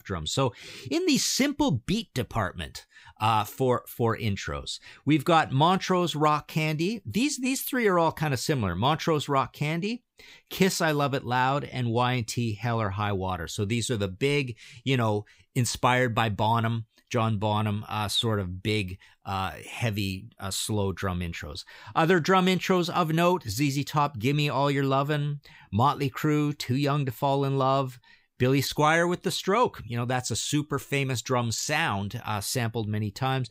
drums. So in the simple beat department uh, for for intros, we've got Montrose Rock Candy. These these three are all kind of similar. Montrose Rock Candy kiss i love it loud and y and t hell or high water so these are the big you know inspired by bonham john bonham uh, sort of big uh heavy uh slow drum intros other drum intros of note zz top gimme all your lovin motley crew too young to fall in love billy squire with the stroke you know that's a super famous drum sound uh sampled many times